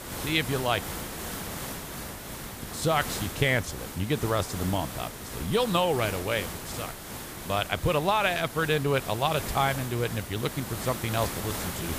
See if you like it. If it sucks, you cancel it, and you get the rest of the month, obviously. You'll know right away if it sucks, but I put a lot of effort into it, a lot of time into it, and if you're looking for something else to listen to